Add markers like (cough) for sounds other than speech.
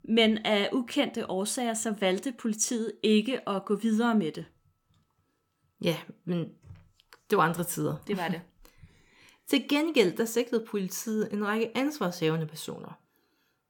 Men af ukendte årsager, så valgte politiet ikke at gå videre med det. Ja, men det var andre tider. Det var det. (laughs) Til gengæld, der sigtede politiet en række ansvarshævende personer.